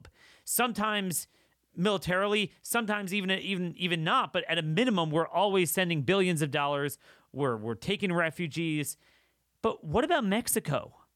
Sometimes, Militarily, sometimes even, even, even not, but at a minimum, we're always sending billions of dollars. We're, we're taking refugees. But what about Mexico?